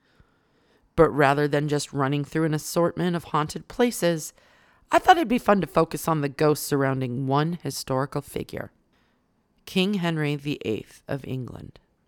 But rather than just running through an assortment of haunted places, I thought it'd be fun to focus on the ghosts surrounding one historical figure King Henry VIII of England.